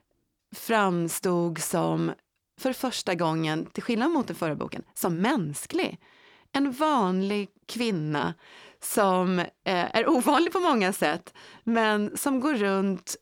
framstod som, för första gången, till skillnad mot den förra boken, som mänsklig. En vanlig kvinna som är ovanlig på många sätt. Men som går runt